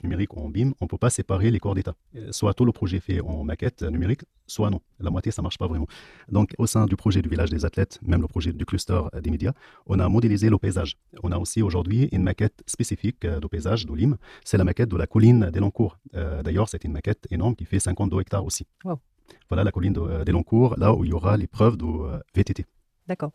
numérique ou en BIM, on ne peut pas séparer les corps d'État. Soit tout le projet fait en maquette numérique, soit non. La moitié, ça marche pas vraiment. Donc, au sein du projet du village des athlètes, même le projet du cluster euh, des médias, on a modélisé le paysage. On a aussi aujourd'hui une maquette spécifique euh, du de paysage d'Olim. De c'est la maquette de la colline d'Elancourt. Euh, d'ailleurs, c'est une maquette énorme qui fait 52 hectares aussi. Wow. Voilà la colline des euh, de Longs Cours, là où il y aura l'épreuve du euh, VTT. D'accord.